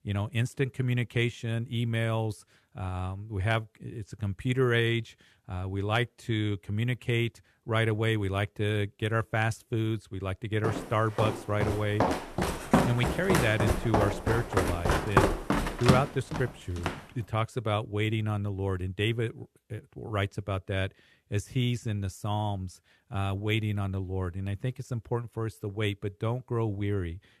you know instant communication, emails. Um, we have it's a computer age. Uh, we like to communicate right away. We like to get our fast foods. We like to get our Starbucks right away, and we carry that into our spiritual lives and. Throughout the scripture, it talks about waiting on the Lord. And David writes about that as he's in the Psalms, uh, waiting on the Lord. And I think it's important for us to wait, but don't grow weary.